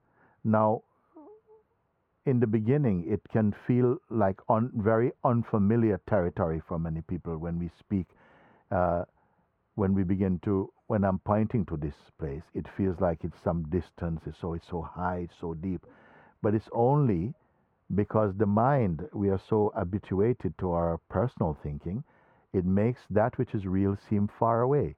now in the beginning it can feel like on very unfamiliar territory for many people when we speak uh, when we begin to when i'm pointing to this place it feels like it's some distance it's so it's so high it's so deep but it's only because the mind we are so habituated to our personal thinking it makes that which is real seem far away